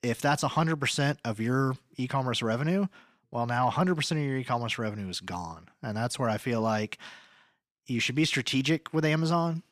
if that's 100% of your e-commerce revenue well, now one hundred percent of your e-commerce revenue is gone, and that's where I feel like you should be strategic with Amazon.